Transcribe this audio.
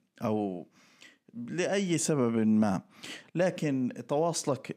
لأي سبب ما لكن تواصلك